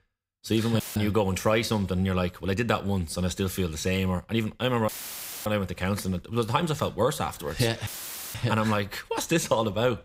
So even when yeah. you go and try something you're like, well, I did that once and I still feel the same or, and even, I remember when I went to counseling, there times I felt worse afterwards yeah, yeah. and I'm like, what's this all about?